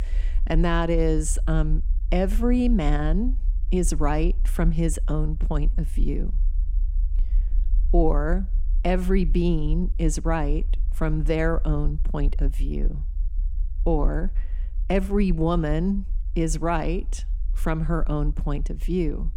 and that is um, every man is right from his own point of view or every being is right from their own point of view or every woman is right from her own point of view